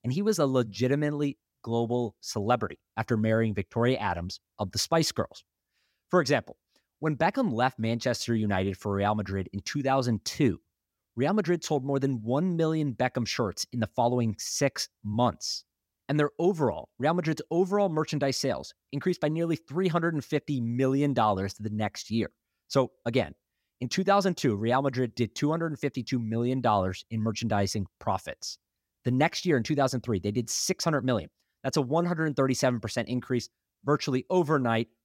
and he was a legitimately global celebrity after marrying Victoria Adams of the Spice Girls. For example, when Beckham left Manchester United for Real Madrid in 2002, Real Madrid sold more than one million Beckham shirts in the following six months, and their overall Real Madrid's overall merchandise sales increased by nearly three hundred and fifty million dollars to the next year. So again, in two thousand two, Real Madrid did two hundred and fifty two million dollars in merchandising profits. The next year, in two thousand three, they did six hundred million. That's a one hundred thirty seven percent increase, virtually overnight,